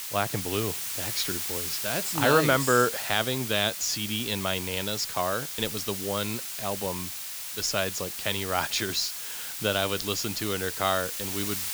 black and blue backstreet boys that's nice. i remember having that cd in my nana's car and it was the one album besides like kenny rogers that i would listen to in her car and we would